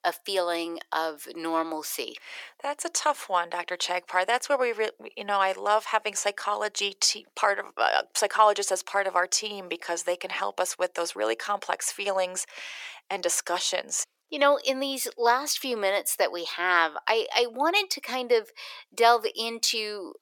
a feeling of normalcy. That's a tough one, Doctor Chagpar. That's where we, re- we, you know, I love having psychology te- part of uh, psychologists as part of our team because they can help us with those really complex feelings and discussions. You know, in these last few minutes that we have, I I wanted to kind of delve into